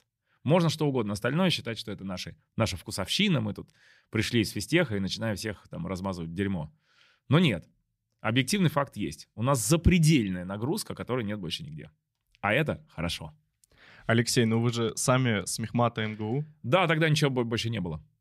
Можно что угодно остальное считать, что это наши, наша вкусовщина, мы тут пришли из физтеха и начинаем всех там размазывать дерьмо. Но нет, Объективный факт есть. У нас запредельная нагрузка, которой нет больше нигде. А это хорошо. Алексей, ну вы же сами с мехмата МГУ. Да, тогда ничего больше не было.